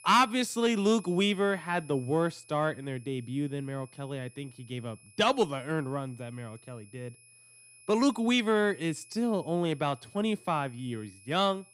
obviously luke weaver had the worst start in their debut than merrill kelly i think he gave up double the earned runs that merrill kelly did but luke weaver is still only about 25 years young